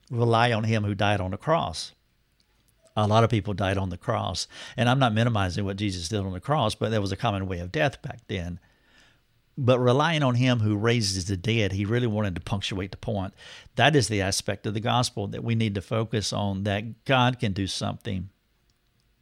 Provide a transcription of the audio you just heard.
rely on him who died on the cross. A lot of people died on the cross, and I'm not minimizing what Jesus did on the cross, but that was a common way of death back then. But relying on him who raises the dead, he really wanted to punctuate the point. That is the aspect of the gospel that we need to focus on that God can do something.